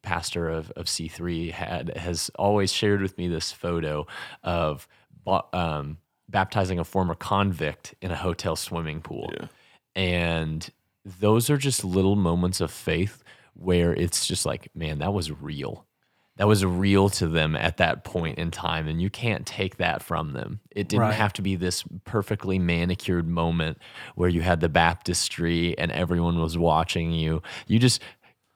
pastor of, of C3, had has always shared with me this photo of um. Baptizing a former convict in a hotel swimming pool, yeah. and those are just little moments of faith where it's just like, man, that was real, that was real to them at that point in time, and you can't take that from them. It didn't right. have to be this perfectly manicured moment where you had the baptistry and everyone was watching you. You just